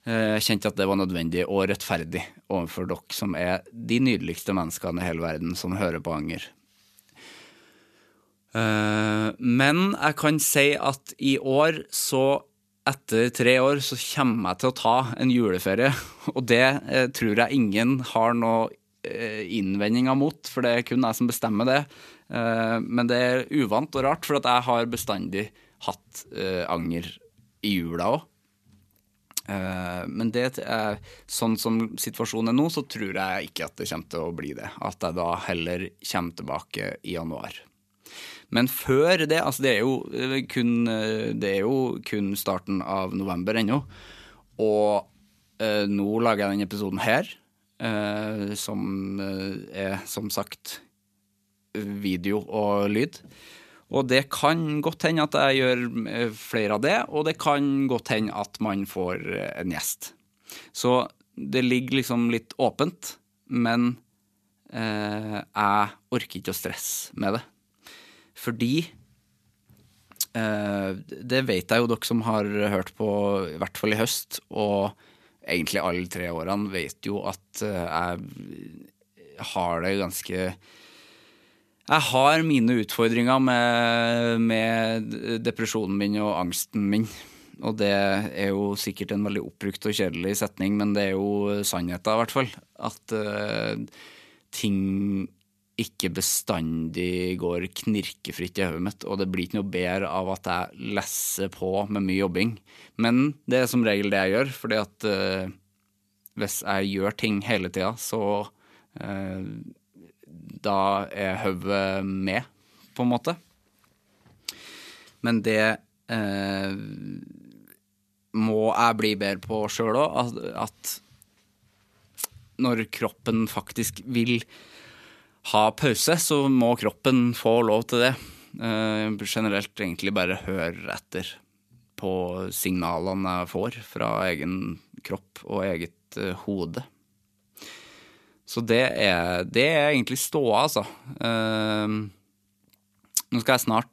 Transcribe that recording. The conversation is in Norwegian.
jeg kjente at det var nødvendig og rettferdig overfor dere som er de nydeligste menneskene i hele verden som hører på Anger. Eh, men jeg kan si at i år så etter tre år så kommer jeg til å ta en juleferie, og det tror jeg ingen har noen innvendinger mot, for det er kun jeg som bestemmer det. Men det er uvant og rart, for at jeg har bestandig hatt anger i jula òg. Men det, sånn som situasjonen er nå, så tror jeg ikke at det kommer til å bli det, at jeg da heller kommer tilbake i januar. Men før det, altså det er jo kun, er jo kun starten av november ennå, og eh, nå lager jeg denne episoden her, eh, som er som sagt video og lyd. Og det kan godt hende at jeg gjør flere av det, og det kan godt hende at man får en gjest. Så det ligger liksom litt åpent, men eh, jeg orker ikke å stresse med det. Fordi Det vet jeg jo dere som har hørt på i hvert fall i høst, og egentlig alle tre årene, vet jo at jeg har det ganske Jeg har mine utfordringer med, med depresjonen min og angsten min. Og det er jo sikkert en veldig oppbrukt og kjedelig setning, men det er jo sannheten, i hvert fall. at ting ikke ikke bestandig går knirkefritt i mitt, og det det det det blir ikke noe bedre bedre av at at jeg jeg jeg jeg på på på med med, mye jobbing. Men Men er er som regel gjør, gjør fordi at, uh, hvis jeg gjør ting hele tiden, så uh, da er jeg med, på en måte. Men det, uh, må jeg bli bedre på selv også, at, at når kroppen faktisk vil ha pause, så må kroppen få lov til det. Generelt egentlig bare høre etter på signalene jeg får fra egen kropp og eget hode. Så det er, det er egentlig ståa, altså. Nå skal jeg